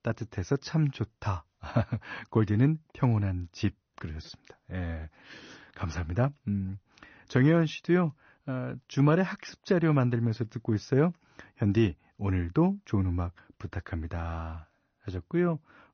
참 좋다. 골디는 평온한 집 그러셨습니다. 예. 감사합니다. 음, 정혜원 씨도요. 주말에 학습자료 만들면서 듣고 있어요. 현디 오늘도 좋은 음악 부탁합니다. 하셨고요.